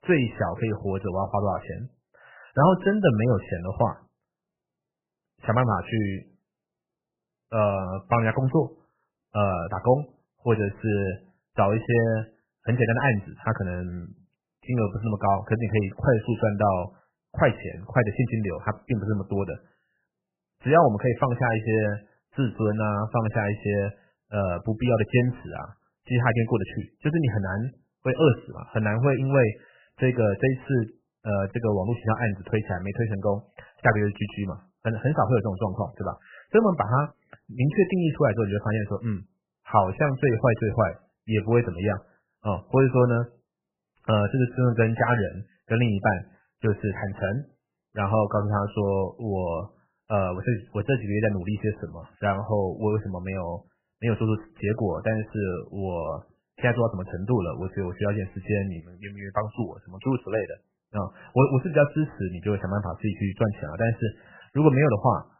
最小可以活着，我要花多少钱。然后真的没有钱的话，想办法去呃帮人家工作，呃打工，或者是找一些很简单的案子，他可能金额不是那么高，可是你可以快速赚到。快钱快的现金流，它并不是那么多的。只要我们可以放下一些自尊啊，放下一些呃不必要的坚持啊，其实它一定会过得去，就是你很难会饿死嘛，很难会因为这个这一次呃这个网络营销案子推起来没推成功，下个月就居居嘛很，很很少会有这种状况，对吧？所以我们把它明确定义出来之后，你就会发现说，嗯，好像最坏最坏也不会怎么样啊、呃，或者说呢，呃，这是真的跟家人跟另一半。就是坦诚，然后告诉他说我，呃，我这我这几个月在努力些什么，然后我为什么没有没有做出结果，但是我现在做到什么程度了？我觉得我需要一点时间，你们愿不愿意帮助我？什么诸如此类的？那、呃、我我是比较支持你，就想办法自己去赚钱了。但是如果没有的话